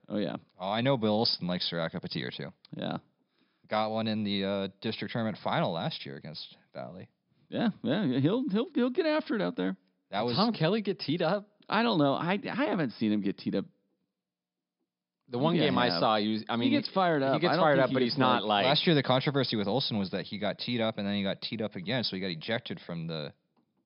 oh yeah. Oh, I know Bill Olson likes to rack up a tee or two. Yeah, got one in the uh, district tournament final last year against Valley. Yeah, yeah. He'll he'll, he'll get after it out there. That was, Tom Kelly get teed up. I don't know. I I haven't seen him get teed up. The one yeah, game I, I saw, i mean, he gets fired up. He gets fired up, he gets but he's fired. not like. Last year, the controversy with Olsen was that he got teed up, and then he got teed up again, so he got ejected from the